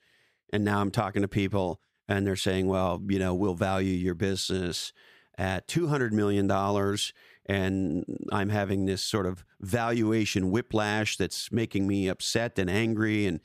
And now I'm talking to people and they're saying, well, you know, we'll value your business at $200 million. And I'm having this sort of valuation whiplash that's making me upset and angry and